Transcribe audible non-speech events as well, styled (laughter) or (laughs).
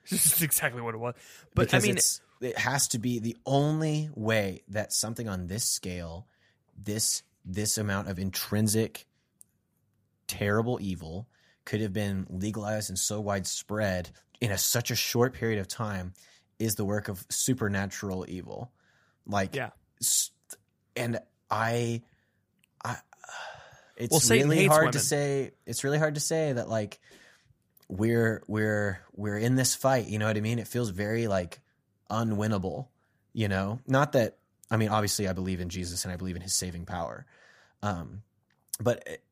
this (laughs) exactly what it was but because i mean it's, it, it has to be the only way that something on this scale, this this amount of intrinsic terrible evil could have been legalized and so widespread in a, such a short period of time, is the work of supernatural evil. Like, yeah. St- and I, I it's well, really hard women. to say. It's really hard to say that like we're we're we're in this fight. You know what I mean? It feels very like unwinnable you know not that i mean obviously i believe in jesus and i believe in his saving power um, but